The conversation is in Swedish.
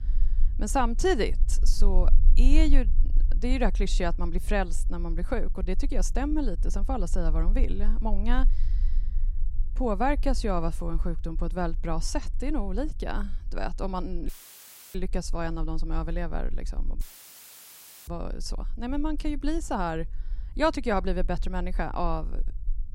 Men samtidigt så är ju det är ju det här klyschiga att man blir frälst när man blir sjuk och det tycker jag stämmer lite, sen får alla säga vad de vill. Många påverkas ju av att få en sjukdom på ett väldigt bra sätt, det är nog olika. Du vet, om man lyckas vara en av de som överlever. Liksom. Så. Nej men man kan ju bli så här. Jag tycker jag har blivit en bättre människa av